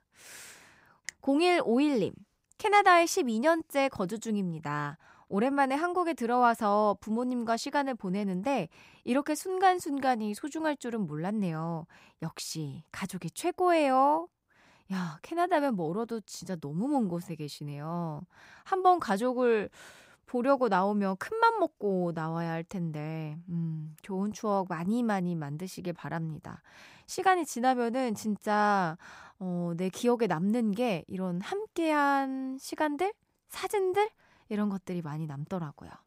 0151님. 캐나다에 12년째 거주 중입니다. 오랜만에 한국에 들어와서 부모님과 시간을 보내는데 이렇게 순간순간이 소중할 줄은 몰랐네요. 역시 가족이 최고예요. 야 캐나다면 멀어도 진짜 너무 먼 곳에 계시네요. 한번 가족을... 보려고 나오면 큰맘 먹고 나와야 할 텐데, 음, 좋은 추억 많이 많이 만드시길 바랍니다. 시간이 지나면은 진짜, 어, 내 기억에 남는 게 이런 함께한 시간들? 사진들? 이런 것들이 많이